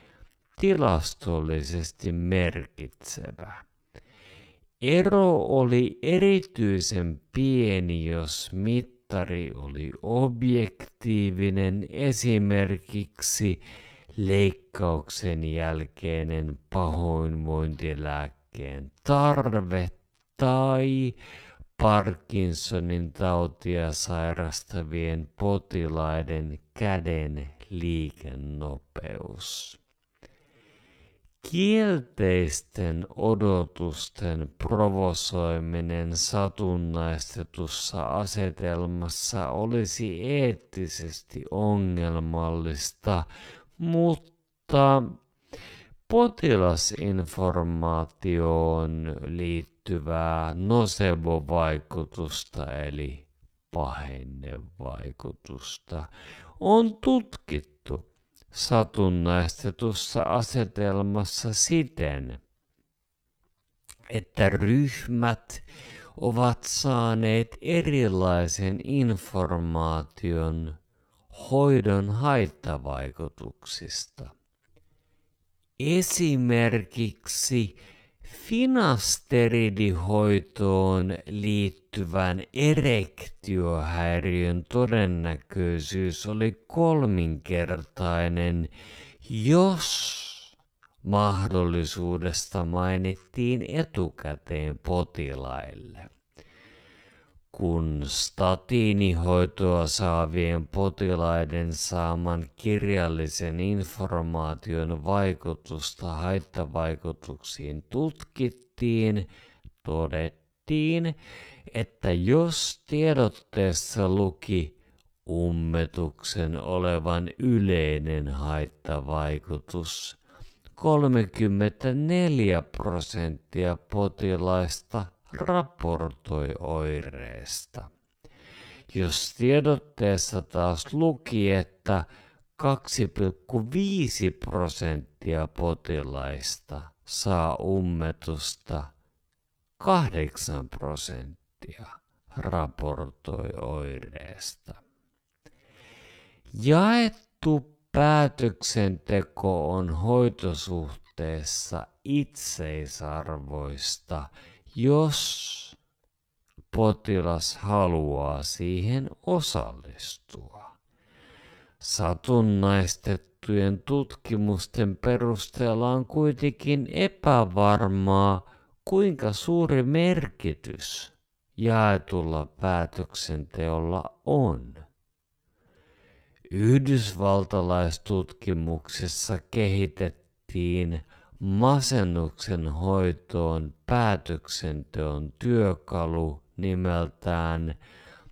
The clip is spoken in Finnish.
tilastollisesti merkitsevä. Ero oli erityisen pieni, jos mittari oli objektiivinen esimerkiksi leikkauksen jälkeinen pahoinvointilääkkeen tarve tai Parkinsonin tautia sairastavien potilaiden käden liikennopeus kielteisten odotusten provosoiminen satunnaistetussa asetelmassa olisi eettisesti ongelmallista, mutta potilasinformaatioon liittyvää nosebo-vaikutusta eli pahennevaikutusta on tutkittu satunnaistetussa asetelmassa siten, että ryhmät ovat saaneet erilaisen informaation hoidon haittavaikutuksista. Esimerkiksi finasteridihoitoon liittyvän erektiohäiriön todennäköisyys oli kolminkertainen, jos mahdollisuudesta mainittiin etukäteen potilaille. Kun statiinihoitoa saavien potilaiden saaman kirjallisen informaation vaikutusta haittavaikutuksiin tutkittiin, todettiin, että jos tiedotteessa luki ummetuksen olevan yleinen haittavaikutus, 34 prosenttia potilaista raportoi oireesta. Jos tiedotteessa taas luki, että 2,5 prosenttia potilaista saa ummetusta, 8 prosenttia raportoi oireesta. Jaettu päätöksenteko on hoitosuhteessa itseisarvoista, jos potilas haluaa siihen osallistua. Satunnaistettujen tutkimusten perusteella on kuitenkin epävarmaa, kuinka suuri merkitys jaetulla päätöksenteolla on. Yhdysvaltalaistutkimuksessa kehitettiin masennuksen hoitoon päätöksenteon työkalu nimeltään